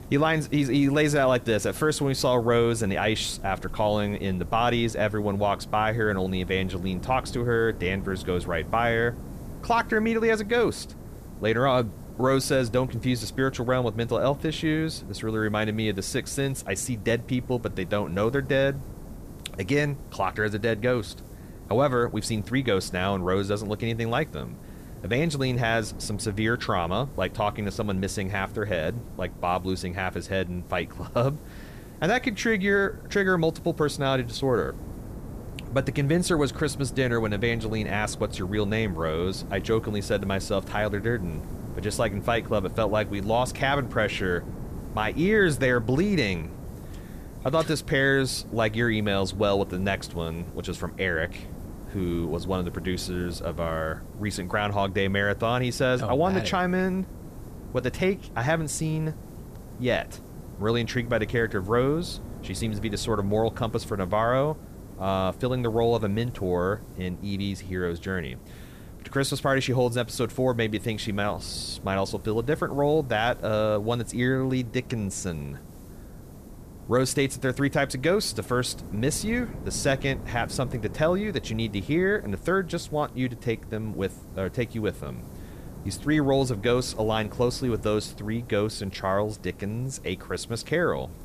He lines he he lays it out like this. At first when we saw Rose and the ice after calling in the bodies, everyone walks by her and only Evangeline talks to her. Danvers goes right by her. Clocked her immediately as a ghost. Later on, Rose says don't confuse the spiritual realm with mental health issues. This really reminded me of the sixth sense. I see dead people, but they don't know they're dead. Again, clocked her is a dead ghost. However, we've seen three ghosts now and Rose doesn't look anything like them. Evangeline has some severe trauma, like talking to someone missing half their head, like Bob losing half his head in Fight Club. And that could trigger trigger multiple personality disorder. But the convincer was Christmas dinner when Evangeline asked what's your real name, Rose. I jokingly said to myself Tyler Durden but just like in fight club it felt like we lost cabin pressure my ears they're bleeding i thought this pairs like your emails well with the next one which is from eric who was one of the producers of our recent groundhog day marathon he says oh, i want to chime it. in with the take i haven't seen yet i'm really intrigued by the character of rose she seems to be the sort of moral compass for navarro uh, filling the role of a mentor in evie's hero's journey the Christmas party she holds in episode four maybe think she might also fill a different role, that uh, one that's eerily Dickinson. Rose states that there are three types of ghosts. The first miss you, the second have something to tell you that you need to hear, and the third just want you to take them with or take you with them. These three roles of ghosts align closely with those three ghosts in Charles Dickens' A Christmas Carol.